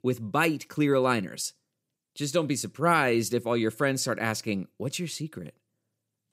with bite clear aligners just don't be surprised if all your friends start asking what's your secret